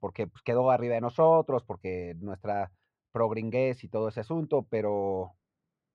pues, quedó arriba de nosotros, porque nuestra pro-gringuez y todo ese asunto, pero